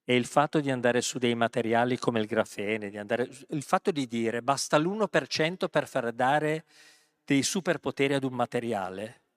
e il fatto di andare su dei materiali come il grafene, di andare... il fatto di dire basta l'1% per far dare dei superpoteri ad un materiale.